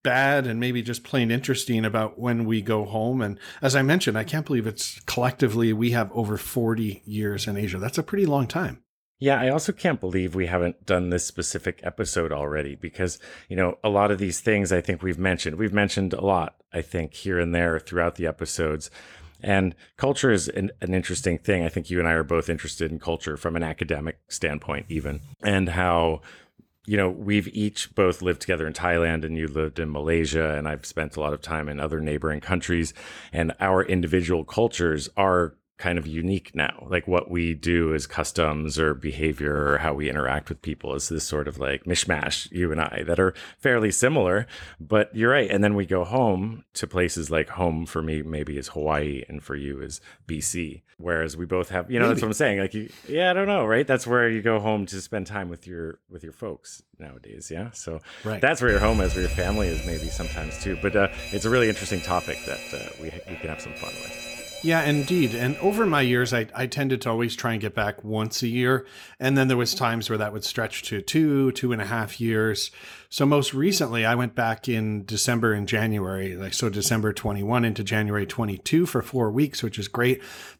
bad, and maybe just plain interesting about when we go home. And as I mentioned, I can't believe it's collectively, we have over 40 years in Asia. That's a pretty long time. Yeah. I also can't believe we haven't done this specific episode already because, you know, a lot of these things I think we've mentioned, we've mentioned a lot, I think, here and there throughout the episodes. And culture is an, an interesting thing. I think you and I are both interested in culture from an academic standpoint, even, and how. You know, we've each both lived together in Thailand and you lived in Malaysia, and I've spent a lot of time in other neighboring countries. And our individual cultures are kind of unique now. Like what we do as customs or behavior or how we interact with people is this sort of like mishmash, you and I, that are fairly similar. But you're right. And then we go home to places like home for me, maybe is Hawaii, and for you is BC. Whereas we both have, you know, maybe. that's what I'm saying. Like, you, yeah, I don't know, right? That's where you go home to spend time with your with your folks nowadays, yeah. So right. that's where your home is, where your family is, maybe sometimes too. But uh, it's a really interesting topic that uh, we, we can have some fun with. Yeah, indeed. And over my years, I, I tended to always try and get back once a year. And then there was times where that would stretch to two, two and a half years. So most recently, I went back in December and January. like So December 21 into January 22 for four weeks, which is great.